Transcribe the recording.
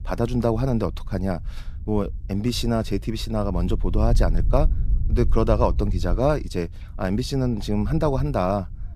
받아준다고 하는데 어떡하냐 뭐 MBC나 JTBC나가 먼저 보도하지 않을까 근데 그러다가 어떤 기자가 이제 아 MBC는 지금 한다고 한다